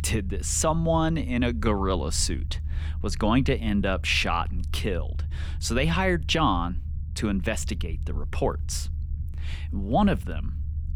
that someone in a gorilla suit was going to end up shot and killed, so they hired John to investigate the reports. And one of them